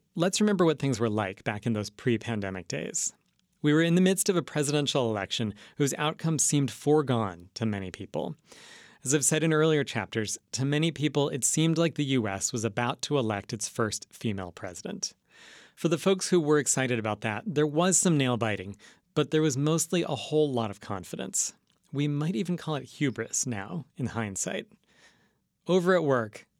let's remember what things were like back in those pre pandemic days. We were in the midst of a presidential election whose outcome seemed foregone to many people. As I've said in earlier chapters, to many people it seemed like the US was about to elect its first female president. For the folks who were excited about that, there was some nail biting, but there was mostly a whole lot of confidence. We might even call it hubris now in hindsight. Over at work,